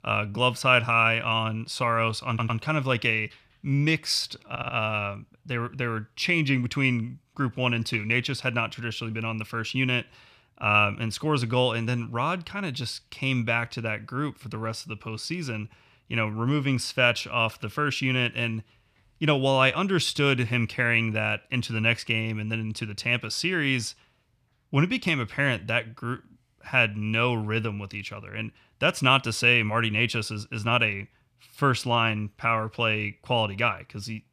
uh, glove side high on Saros on kind of like a mixed. Uh, they were they were changing between group one and two. Nature had not traditionally been on the first unit. Um, and scores a goal. And then Rod kind of just came back to that group for the rest of the postseason, you know, removing Svetch off the first unit. And, you know, while I understood him carrying that into the next game and then into the Tampa series, when it became apparent that group had no rhythm with each other. And that's not to say Marty Natchez is, is not a first line power play quality guy, because